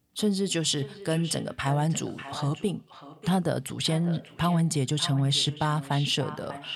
甚至就是跟整个台湾组合并，他的祖先潘文杰就成为十八番社的